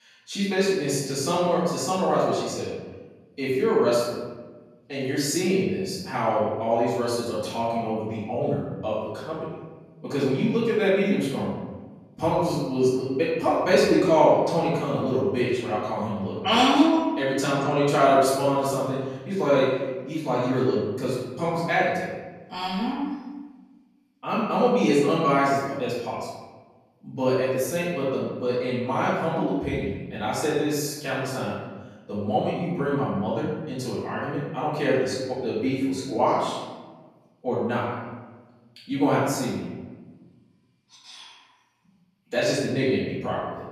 she's basically to summar, to summarize what she said. If you're a wrestler and you're seeing this, how all these wrestlers are talking over the owner of the company, because when you look at that medium scrum. Punk was, was basically called Tony Khan a little bitch without calling him a little bitch. Uh-huh. Every time Tony tried to respond to something, he's like he's like you're a little because Punk was agitated. Uh-huh. I'm I'm gonna be as unbiased as, as possible, but at the same, but the but in my humble opinion, and I've said this countless times, the moment you bring my mother into an argument, I don't care if the the beef was squashed or not, you're gonna have to see me. That's just the nigga in me, probably.